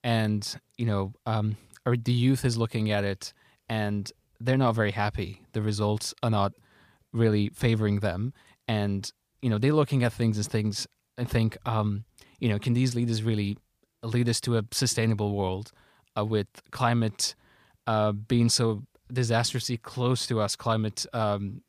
and you know um, or the youth is looking at it and they're not very happy the results are not really favoring them and you know they're looking at things as things i think um you know can these leaders really lead us to a sustainable world uh, with climate uh being so disastrously close to us climate um